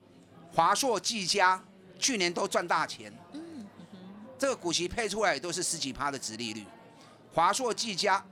。华硕、技嘉去年都赚大钱、嗯嗯。这个股息配出来都是十几趴的值利率。华硕、技嘉